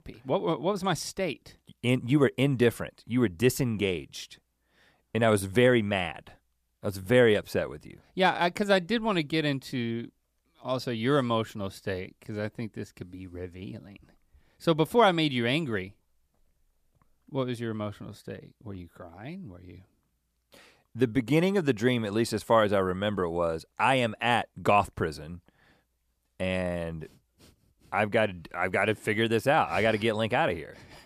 What what was my state? In, you were indifferent. You were disengaged, and I was very mad. I was very upset with you. Yeah, because I, I did want to get into also your emotional state because i think this could be revealing so before i made you angry what was your emotional state were you crying were you. the beginning of the dream at least as far as i remember was i am at goth prison and i've got to i've got to figure this out i got to get link out of here